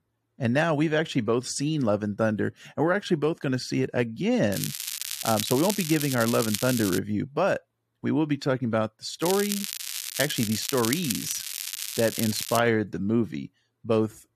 And now we've actually both seen Love and Thunder, and we're actually both going to see it again. Um, so, we won't be giving our Love and Thunder review, but we will be talking about the story actually, the stories that inspired the movie both